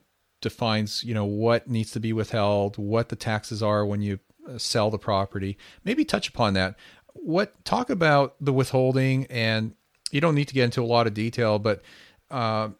defines you know what needs to be withheld, what the taxes are when you sell the property. Maybe touch upon that. What talk about the withholding, and you don't need to get into a lot of detail, but uh,